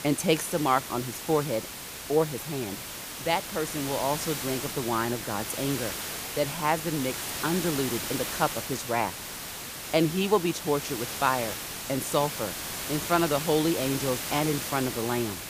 and takes the mark on his forehead or his hand that person will also drink of the wine of God's anger that has been mixed undiluted in the cup of his wrath and he will be tortured with fire and sulfur in front of the holy angels and in front of the Lamb.